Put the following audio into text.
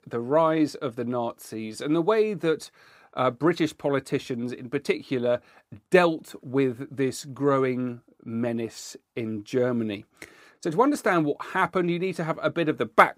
the rise of the Nazis, and the way that uh, British politicians in particular dealt with this growing menace in Germany. So, to understand what happened, you need to have a bit of the